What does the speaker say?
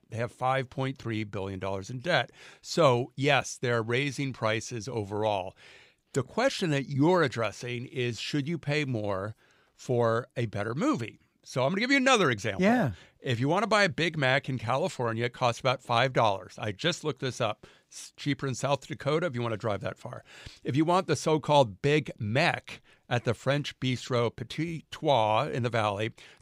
They have $5.3 billion in debt. So, yes, they're raising prices overall. The question that you're addressing is should you pay more? For a better movie, so I'm going to give you another example. Yeah, if you want to buy a Big Mac in California, it costs about five dollars. I just looked this up. It's Cheaper in South Dakota if you want to drive that far. If you want the so-called Big Mac at the French bistro Petit toit in the valley,